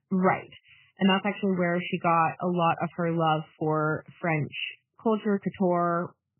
right? And that's actually where she got a lot of her love for French culture, couture,